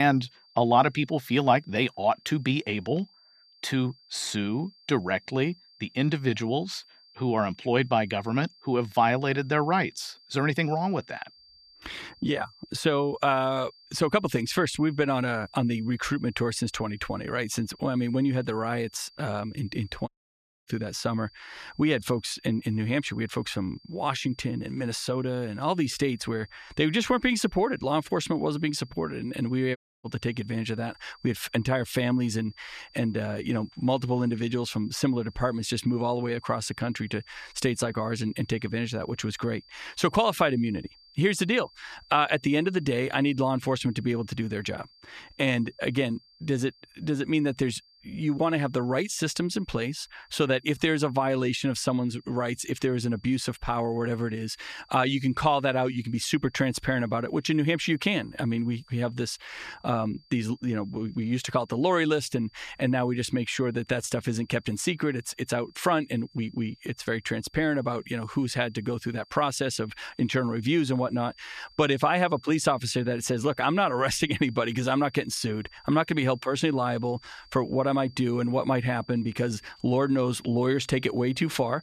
a lot of people feel like they ought to be able to sue directly the individuals who are employed by government who have violated their rights. is there anything wrong with that? yeah, so. Uh... So a couple of things. First, we've been on, a, on the recruitment tour since 2020, right? Since well, I mean, when you had the riots um, in, in 2020, through that summer, we had folks in, in New Hampshire, we had folks from Washington and Minnesota, and all these states where they just weren't being supported. Law enforcement wasn't being supported, and, and we able to take advantage of that. We had entire families and and uh, you know multiple individuals from similar departments just move all the way across the country to states like ours and, and take advantage of that, which was great. So qualified immunity. Here's the deal: uh, at the end of the day, I need law enforcement to be able to do their job. And again, does it does it mean that there's you want to have the right systems in place so that if there's a violation of someone's rights if there is an abuse of power whatever it is uh, you can call that out you can be super transparent about it which in New Hampshire you can I mean we, we have this um, these you know we, we used to call it the lorry list and and now we just make sure that that stuff isn't kept in secret it's it's out front and we we it's very transparent about you know who's had to go through that process of internal reviews and whatnot but if I have a police officer that says look I'm not arresting anybody because I'm not getting sued I'm not going be held personally liable for what i might do and what might happen because lord knows lawyers take it way too far